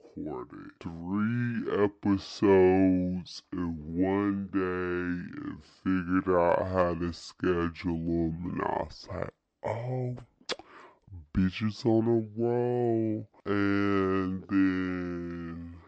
three episodes in one day and figured out how to schedule them. And I was like, oh. Bitches on a roll, and then